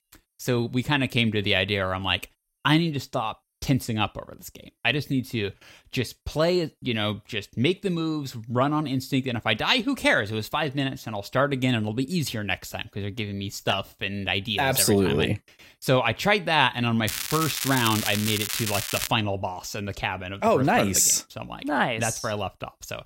So we kind of came to the idea where I'm like, I need to stop tensing up over this game i just need to just play you know just make the moves run on instinct and if i die who cares it was five minutes and i'll start again and it'll be easier next time because they're giving me stuff and ideas absolutely every time. so i tried that and on my first round i made it to like the final boss in the cabin of the oh nice of the game. so i'm like nice that's where i left off so